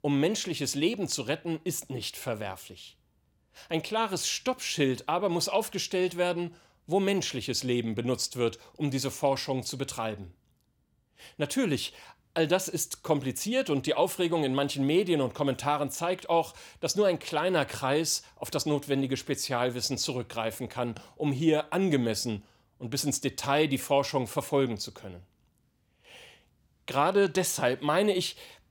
um menschliches Leben zu retten, ist nicht verwerflich. Ein klares Stoppschild aber muss aufgestellt werden, wo menschliches Leben benutzt wird, um diese Forschung zu betreiben. Natürlich All das ist kompliziert und die Aufregung in manchen Medien und Kommentaren zeigt auch, dass nur ein kleiner Kreis auf das notwendige Spezialwissen zurückgreifen kann, um hier angemessen und bis ins Detail die Forschung verfolgen zu können. Gerade deshalb meine ich,